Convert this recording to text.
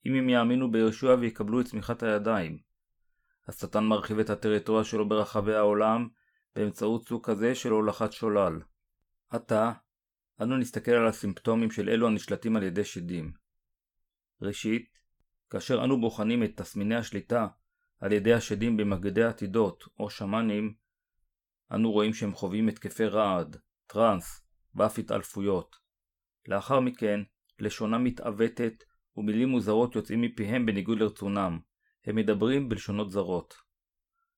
אם הם יאמינו בישוע ויקבלו את צמיחת הידיים. השטן מרחיב את הטריטוריה שלו ברחבי העולם באמצעות סוג כזה של הולכת שולל. עתה, אנו נסתכל על הסימפטומים של אלו הנשלטים על ידי שדים. ראשית, כאשר אנו בוחנים את תסמיני השליטה על ידי השדים במגדי עתידות או שמנים, אנו רואים שהם חווים התקפי רעד, טרנס ואף התעלפויות. לאחר מכן, לשונה מתעוותת ומילים מוזרות יוצאים מפיהם בניגוד לרצונם, הם מדברים בלשונות זרות.